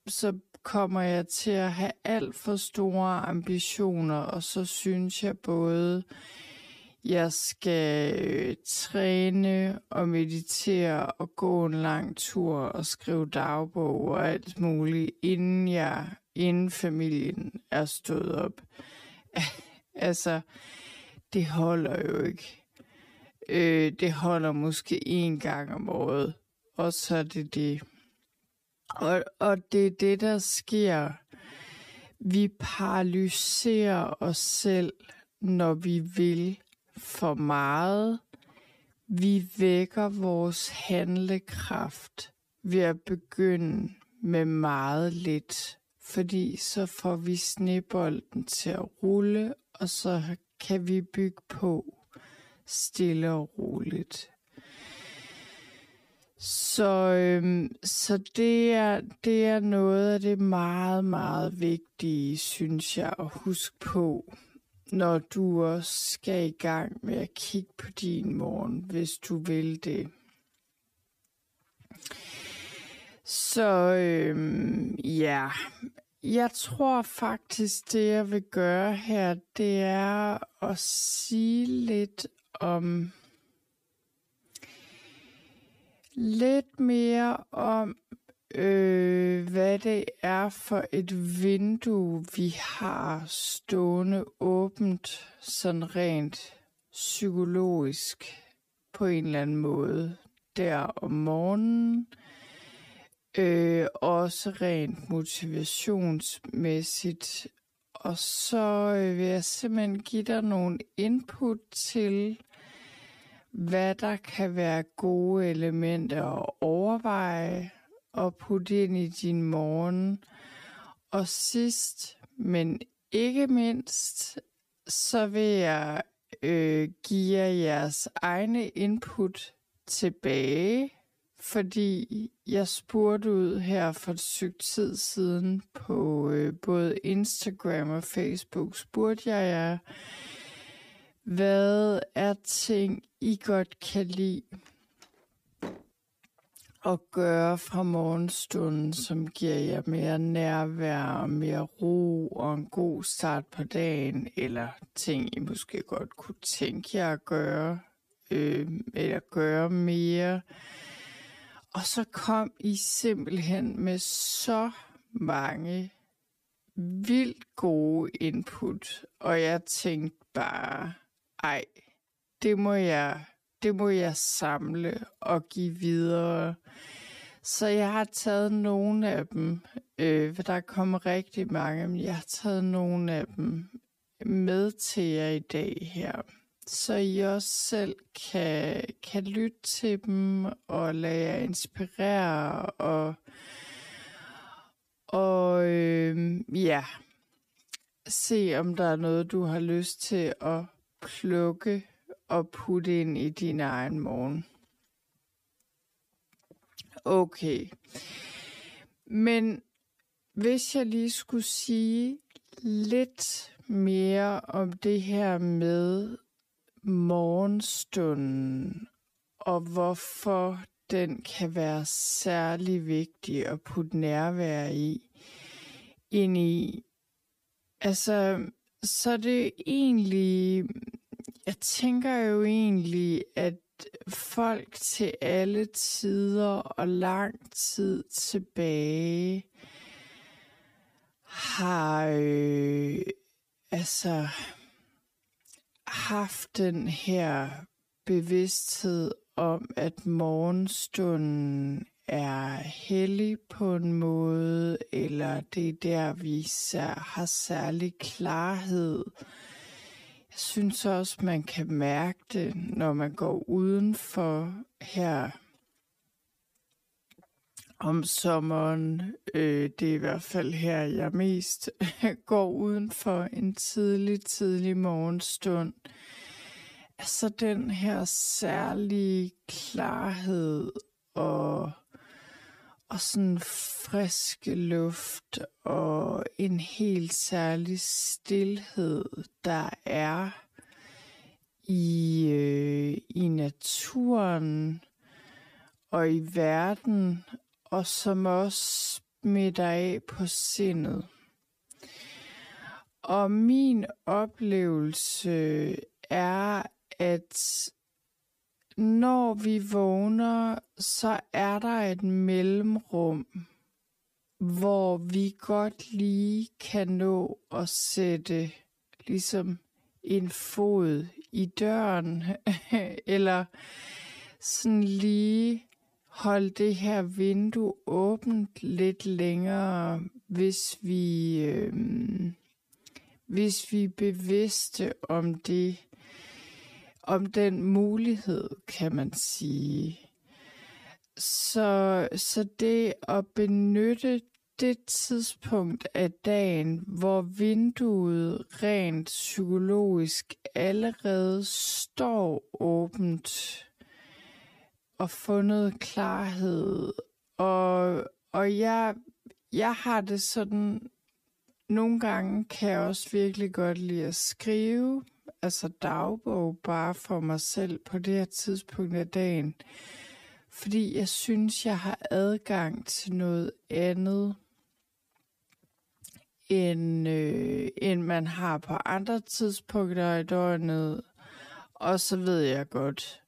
så kommer jeg til at have alt for store ambitioner, og så synes jeg både, at jeg skal træne og meditere og gå en lang tur og skrive dagbog og alt muligt, inden, jeg, inden familien er stået op. Altså, det holder jo ikke. Det holder måske én gang om året, og så er det det. Og, og det er det, der sker. Vi paralyserer os selv, når vi vil for meget, vi vækker vores handlekraft ved at begynde med meget lidt, fordi så får vi snebolden til at rulle, og så kan vi bygge på, stille og roligt. Så, øhm, så det, er, det er noget af det meget meget vigtige, synes jeg at huske på, når du også skal i gang med at kigge på din morgen, hvis du vil det. Så øhm, ja, jeg tror faktisk det jeg vil gøre her, det er at sige lidt om lidt mere om Øh, hvad det er for et vindue, vi har stående åbent, sådan rent psykologisk, på en eller anden måde der om morgenen. Øh, også rent motivationsmæssigt. Og så vil jeg simpelthen give dig nogle input til, hvad der kan være gode elementer at overveje og putte ind i din morgen. Og sidst, men ikke mindst, så vil jeg øh, give jer jeres egne input tilbage, fordi jeg spurgte ud her for et stykke tid siden på øh, både Instagram og Facebook, spurgte jeg jer hvad er ting, I godt kan lide at gøre fra morgenstunden, som giver jer mere nærvær og mere ro og en god start på dagen, eller ting, I måske godt kunne tænke jer at gøre, eller øh, gøre mere? Og så kom I simpelthen med så mange vildt gode input, og jeg tænkte bare, ej, det må, jeg, det må jeg samle og give videre. Så jeg har taget nogle af dem, for øh, der kommer rigtig mange, men jeg har taget nogle af dem med til jer i dag her. Så I også selv kan, kan lytte til dem og lade jer inspirere og, og øh, ja, se om der er noget, du har lyst til at plukke og putte ind i din egen morgen. Okay, men hvis jeg lige skulle sige lidt mere om det her med morgenstunden, og hvorfor den kan være særlig vigtig at putte nærvær i ind i. Altså, så er det jo egentlig, jeg tænker jo egentlig, at folk til alle tider og lang tid tilbage har jo øh, altså, haft den her bevidsthed om, at morgenstunden er hellig på en måde, eller det er der, vi har særlig klarhed. Jeg synes også, man kan mærke det, når man går udenfor her om sommeren. Det er i hvert fald her, jeg mest går udenfor en tidlig, tidlig morgenstund. Altså den her særlige klarhed og, og sådan friske luft og en helt særlig stillhed, der er i, øh, i naturen og i verden, og som også smitter af på sindet. Og min oplevelse er, at når vi vågner, så er der et mellemrum, hvor vi godt lige kan nå at sætte ligesom en fod i døren, eller sådan lige holde det her vindue åbent lidt længere, hvis vi, øhm, hvis vi er bevidste om det om den mulighed, kan man sige. Så, så det at benytte det tidspunkt af dagen, hvor vinduet rent psykologisk allerede står åbent og få noget klarhed, og, og jeg, jeg har det sådan, nogle gange kan jeg også virkelig godt lide at skrive, altså dagbog, bare for mig selv på det her tidspunkt af dagen, fordi jeg synes, jeg har adgang til noget andet, end, øh, end man har på andre tidspunkter i døgnet, og så ved jeg godt,